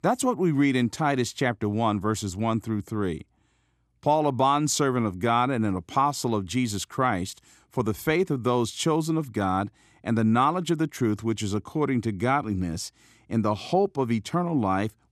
That's what we read in Titus chapter 1, verses 1 through 3. Paul, a bondservant of God and an apostle of Jesus Christ, for the faith of those chosen of God and the knowledge of the truth, which is according to godliness, in the hope of eternal life,